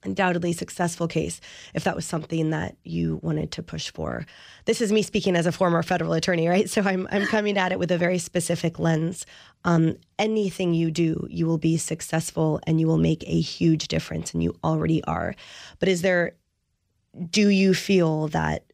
undoubtedly successful case if that was something that you wanted to push for this is me speaking as a former federal attorney right so i'm, I'm coming at it with a very specific lens um, anything you do you will be successful and you will make a huge difference and you already are but is there do you feel that